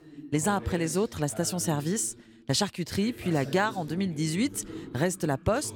les uns après les autres, la station-service, la charcuterie, puis la gare en 2018, reste la